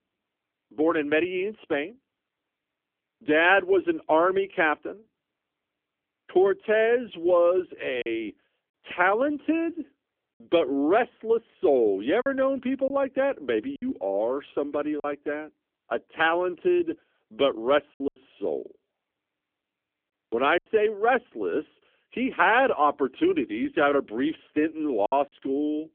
Born in Medellin, Spain. Dad was an army captain. Cortez was a talented but restless soul. You ever known people like that? Maybe you are somebody like that. A talented but restless soul. When I say restless, he had opportunities. He had a brief stint in law school.